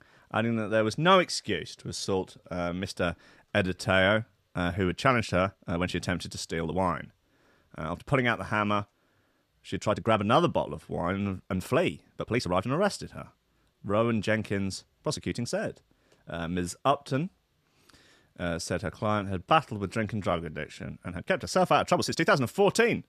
adding that there was no excuse to assault uh, Mr. Editeo. Uh, who had challenged her uh, when she attempted to steal the wine. Uh, after pulling out the hammer, she had tried to grab another bottle of wine and, and flee, but police arrived and arrested her. Rowan Jenkins, prosecuting, said. Uh, Ms Upton uh, said her client had battled with drink and drug addiction and had kept herself out of trouble since